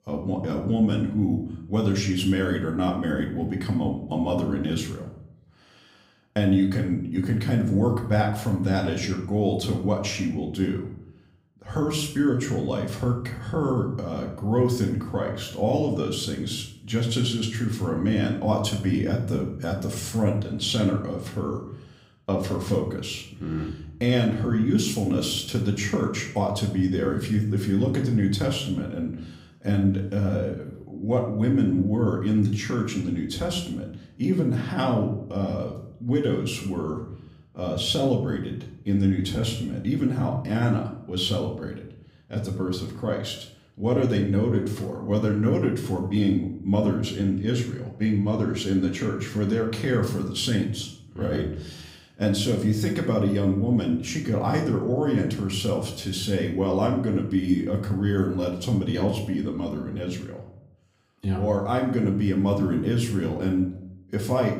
a, a woman who whether she's married or not married will become a, a mother in Israel and you can you can kind of work back from that as your goal to what she will do her spiritual life her her uh, growth in Christ all of those things just as is true for a man ought to be at the at the front and center of her of her focus mm. And her usefulness to the church ought to be there. If you if you look at the New Testament and and uh, what women were in the church in the New Testament, even how uh, widows were uh, celebrated in the New Testament, even how Anna was celebrated at the birth of Christ, what are they noted for? Well, they're noted for being mothers in Israel, being mothers in the church, for their care for the saints, mm-hmm. right? And so, if you think about a young woman, she could either orient herself to say, Well, I'm going to be a career and let somebody else be the mother in Israel. Yeah. Or I'm going to be a mother in Israel. And if I,